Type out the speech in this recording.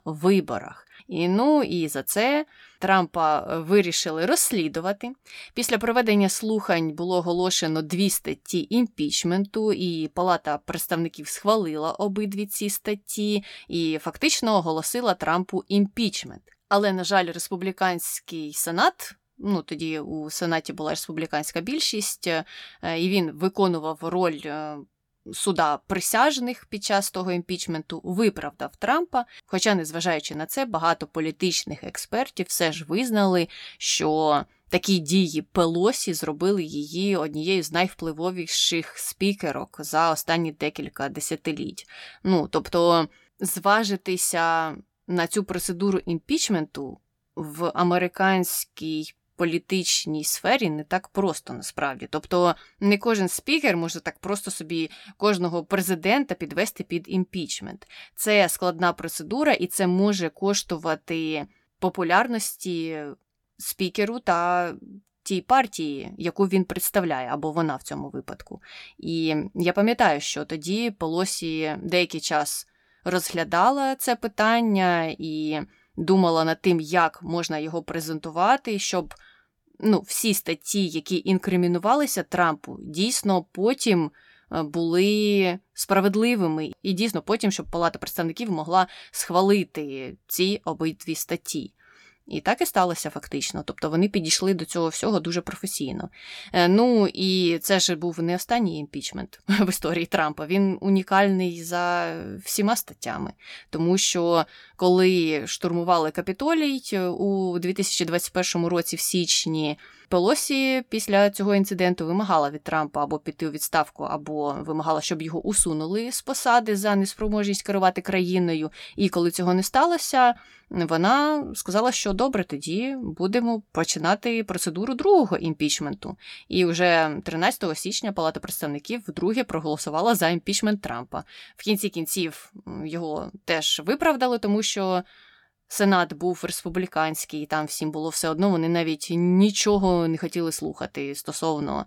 виборах. І ну і за це Трампа вирішили розслідувати. Після проведення слухань було оголошено дві статті імпічменту, і Палата представників схвалила обидві ці статті і фактично оголосила Трампу імпічмент. Але, на жаль, республіканський сенат ну тоді у сенаті була республіканська більшість, і він виконував роль. Суда присяжних під час того імпічменту виправдав Трампа, хоча, незважаючи на це, багато політичних експертів все ж визнали, що такі дії Пелосі зробили її однією з найвпливовіших спікерок за останні декілька десятиліть. Ну тобто зважитися на цю процедуру імпічменту в американській Політичній сфері не так просто насправді, тобто не кожен спікер може так просто собі кожного президента підвести під імпічмент. Це складна процедура, і це може коштувати популярності спікеру та тій партії, яку він представляє, або вона в цьому випадку. І я пам'ятаю, що тоді Полосі деякий час розглядала це питання і думала над тим, як можна його презентувати, щоб. Ну, всі статті, які інкримінувалися Трампу, дійсно потім були справедливими, і дійсно потім, щоб Палата представників могла схвалити ці обидві статті. І так і сталося фактично. Тобто вони підійшли до цього всього дуже професійно. Ну і це ж був не останній імпічмент в історії Трампа. Він унікальний за всіма статтями, тому що коли штурмували капітолій у 2021 році в січні. Пелосі після цього інциденту вимагала від Трампа або піти у відставку, або вимагала, щоб його усунули з посади за неспроможність керувати країною. І коли цього не сталося, вона сказала, що добре, тоді будемо починати процедуру другого імпічменту. І вже 13 січня Палата представників вдруге проголосувала за імпічмент Трампа. В кінці кінців його теж виправдали, тому що. Сенат був республіканський, і там всім було все одно. Вони навіть нічого не хотіли слухати стосовно